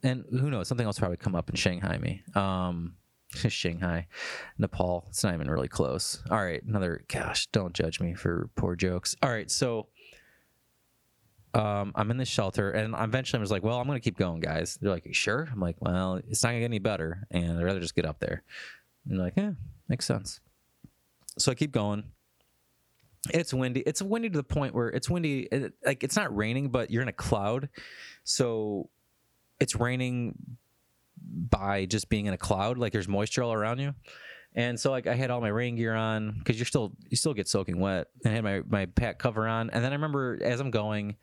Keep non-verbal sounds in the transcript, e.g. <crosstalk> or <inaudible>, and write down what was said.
and who knows something else probably come up in Shanghai me um <laughs> Shanghai. Nepal, it's not even really close. All right, another gosh, don't judge me for poor jokes. All right, so um, I'm in the shelter, and eventually I was like, "Well, I'm gonna keep going, guys." They're like, "Sure." I'm like, "Well, it's not gonna get any better, and I'd rather just get up there." And are like, "Yeah, makes sense." So I keep going. It's windy. It's windy to the point where it's windy. It, like it's not raining, but you're in a cloud, so it's raining by just being in a cloud. Like there's moisture all around you. And so, like, I had all my rain gear on because you're still, you still get soaking wet. I had my, my pack cover on. And then I remember as I'm going,